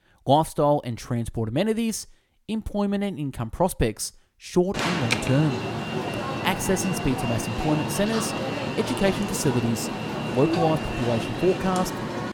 lifestyle and transport amenities, employment and income prospects, short and long term, access and speed to mass employment centres, education facilities, localised population forecast.